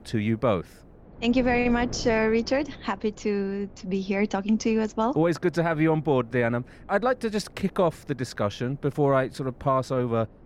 to you both. Thank you very much, uh, Richard. Happy to, to be here talking to you as well. Always good to have you on board, Diana. I'd like to just kick off the discussion before I sort of pass over